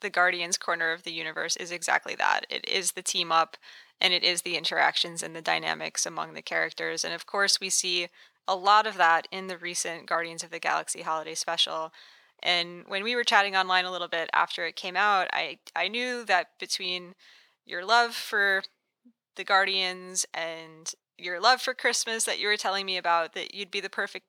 the Guardians' corner of the universe is exactly that it is the team up and it is the interactions and the dynamics among the characters. And of course, we see a lot of that in the recent Guardians of the Galaxy holiday special and when we were chatting online a little bit after it came out I, I knew that between your love for the guardians and your love for christmas that you were telling me about that you'd be the perfect